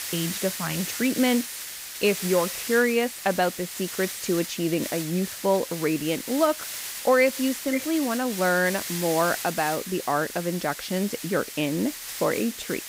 age-defying treatments if you're curious about the secrets to achieving a youthful radiant look or if you simply want to learn more about the art of injections you're in for a